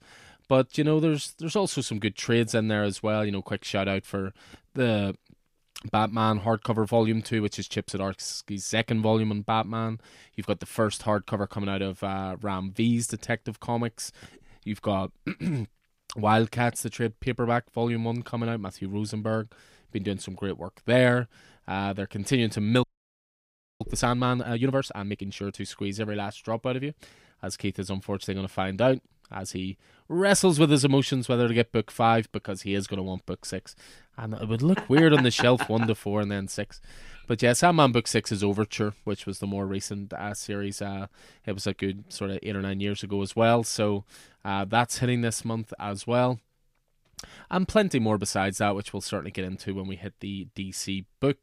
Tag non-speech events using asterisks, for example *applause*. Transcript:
But you know, there's there's also some good trades in there as well. You know, quick shout out for the batman hardcover volume 2 which is chips at Arsky's second volume on batman you've got the first hardcover coming out of uh, ram v's detective comics you've got *clears throat* wildcats the Trip paperback volume 1 coming out matthew rosenberg been doing some great work there uh, they're continuing to milk the sandman uh, universe and making sure to squeeze every last drop out of you as keith is unfortunately going to find out as he wrestles with his emotions whether to get book 5 because he is going to want book 6 and it would look weird on the shelf one to four and then six, but yeah, Sandman book six is Overture, which was the more recent uh, series. Uh, it was a good sort of eight or nine years ago as well. So, uh, that's hitting this month as well, and plenty more besides that, which we'll certainly get into when we hit the DC book.